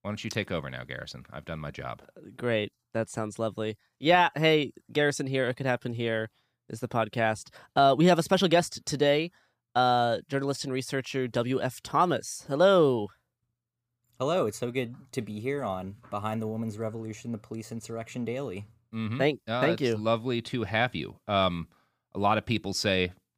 Why don't you take over now, Garrison? I've done my job. Great. That sounds lovely. Yeah, hey, Garrison here. It could happen here is the podcast. Uh, we have a special guest today, uh, journalist and researcher W. F. Thomas. Hello. Hello, it's so good to be here on Behind the Woman's Revolution, the Police Insurrection Daily. Mm-hmm. Thank uh, thank it's you. Lovely to have you. Um, a lot of people say